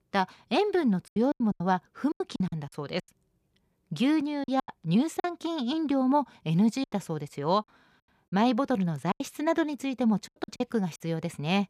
った塩分の強いものは不向きなんだそうです。牛乳や乳酸菌飲料も NG だそうですよ。マイボトルの材質などについてもちょっとチェックが必要ですね。